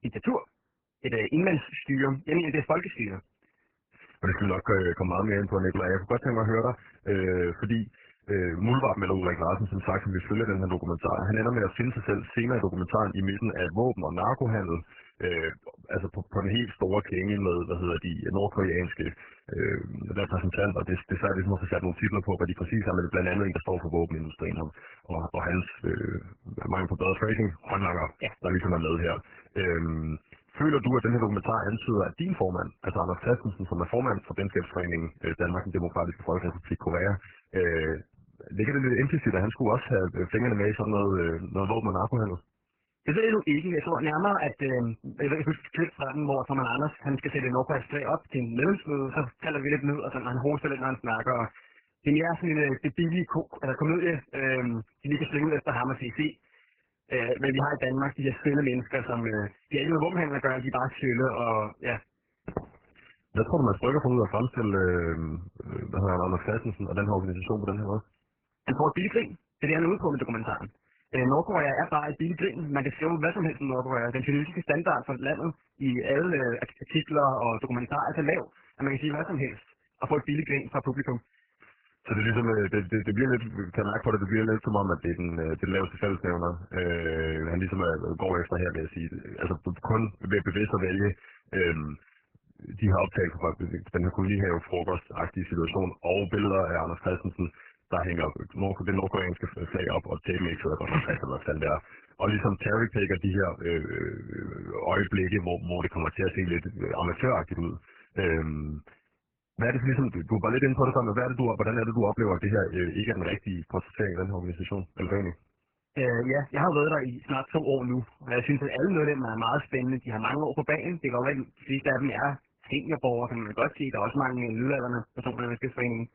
diktatur, et øh, indmandsstyre. Jeg mener, det er et folkestyre. Og det skal vi nok øh, komme meget mere ind på, Nicolaj. Jeg kunne godt tænke mig at høre dig, øh, fordi eller Ulrik Larsen, som sagt, som vi følger den her dokumentar. Han ender med at finde sig selv senere i dokumentaren i midten af et våben- og narkohandel, øh, altså på, på den helt store klinge med, hvad hedder de, nordkoreanske øh, repræsentanter. Det er svært ligesom at få sat nogle titler på, hvad de præcis er, men det er blandt andet en, der står for våbenindustrien og, og, og hans øh, mange på bedre phrasing, håndlanger, ja. der ligesom er med her. Øh, føler du, at den her dokumentar antyder, at din formand, altså Anders Christensen, som er formand for Benskabsforeningen øh, Danmark, den demokratiske folkerepublik Korea, øh, ligger det lidt implicit, at han skulle også have fingrene med i sådan noget, noget våben og narkohandel? Det ved jeg nu ikke. Jeg tror nærmere, at øh, jeg, ved, jeg kan huske et klip fra den, hvor man Anders han skal sætte en flag op til en medlemsmøde, så falder det lidt ned, og, sådan, og han hoster lidt, når han snakker. Og det er mere sådan en uh, øh, debilige ko- altså komedie. Øh, de ligger slynge ud efter ham og siger, se, øh, hvad vi har i Danmark, de her søle mennesker, som øh, de har ikke noget med våbenhandel at gøre, de er bare sølle. Og, ja. Hvad tror du, man Brygger får ud af at fremstille øh, hvad hedder Anders Christensen og den her organisation på den her måde? Han får et billig grin. Det er det, han er ude på med dokumentaren. Øh, nordkorea er bare et billig grin. Man kan skrive hvad som helst om Nordkorea. Den journalistiske standard for landet i alle øh, artikler og dokumentarer er så altså lav, at man kan sige hvad som helst og få et billig grin fra publikum. Så det er ligesom, det, det, det, bliver lidt, kan mærke på det, det bliver lidt som om, at det er den, det er den laveste fællesnævner, øh, han ligesom går efter her, vil jeg sige, altså kun ved at bevidst at vælge øh, de her optagelser fra den her kolonihave, frokostagtige situation og billeder af Anders Christensen, der hænger det nordkoreanske flag op, og tapen ikke sidder godt nok fast, eller hvad fanden det er. Og ligesom cherrypicker de her øh, øh, øh, øjeblikke, hvor, hvor det kommer til at se lidt amatøragtigt ud. Æm hvad er det så ligesom, du, var lidt inde på det før, men hvad er det, du, hvordan er det, du oplever, at det her øh, ikke er den rigtige portrættering af den her organisation eller forening? ja, uh, yeah. jeg har været der i snart to år nu, og jeg synes, at alle medlemmer er meget spændende. De har mange år på banen. Det kan godt være, at de fleste af dem er seniorborgere, kan man vel godt sige. Der er også mange midalderne personer i Menneskesforeningen